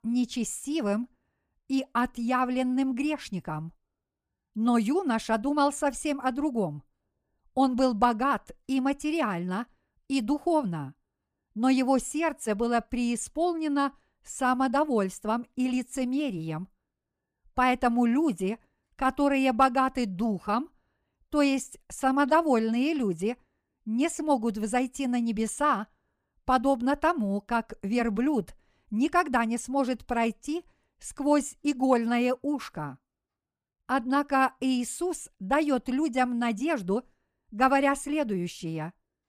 нечестивым и отъявленным грешником. Но юноша думал совсем о другом. Он был богат и материально, и духовно, но его сердце было преисполнено самодовольством и лицемерием, Поэтому люди, которые богаты духом, то есть самодовольные люди, не смогут взойти на небеса, подобно тому, как верблюд никогда не сможет пройти сквозь игольное ушко. Однако Иисус дает людям надежду, говоря следующее.